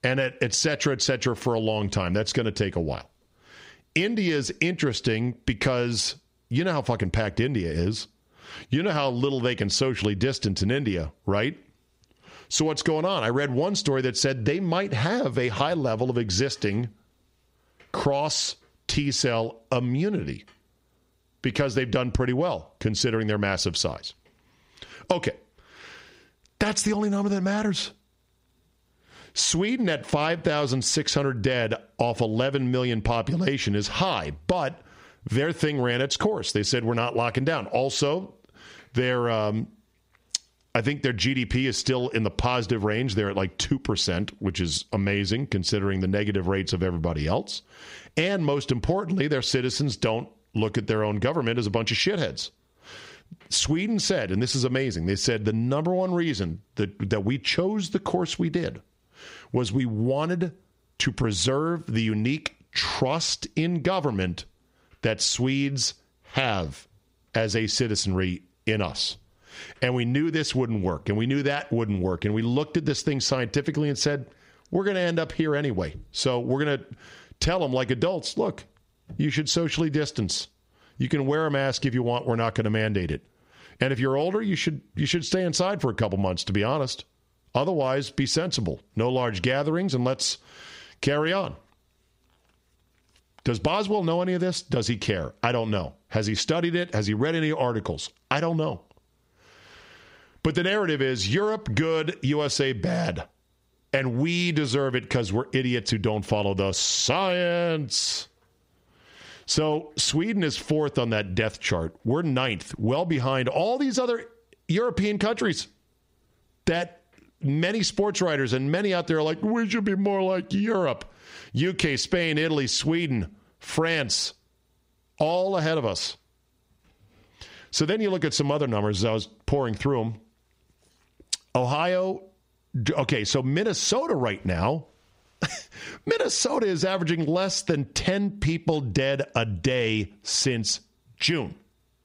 and it, et cetera, et cetera, for a long time. That's going to take a while. India is interesting because you know how fucking packed India is. You know how little they can socially distance in India, right? So, what's going on? I read one story that said they might have a high level of existing cross t-cell immunity because they've done pretty well considering their massive size okay that's the only number that matters sweden at 5,600 dead off 11 million population is high but their thing ran its course they said we're not locking down also their um, i think their gdp is still in the positive range they're at like 2% which is amazing considering the negative rates of everybody else and most importantly their citizens don't look at their own government as a bunch of shitheads sweden said and this is amazing they said the number one reason that that we chose the course we did was we wanted to preserve the unique trust in government that swedes have as a citizenry in us and we knew this wouldn't work and we knew that wouldn't work and we looked at this thing scientifically and said we're going to end up here anyway so we're going to tell them like adults look you should socially distance you can wear a mask if you want we're not going to mandate it and if you're older you should you should stay inside for a couple months to be honest otherwise be sensible no large gatherings and let's carry on does boswell know any of this does he care i don't know has he studied it has he read any articles i don't know but the narrative is europe good usa bad and we deserve it because we're idiots who don't follow the science. So Sweden is fourth on that death chart. We're ninth, well behind all these other European countries that many sports writers and many out there are like, we should be more like Europe, UK, Spain, Italy, Sweden, France, all ahead of us. So then you look at some other numbers as I was pouring through them Ohio okay so Minnesota right now Minnesota is averaging less than ten people dead a day since June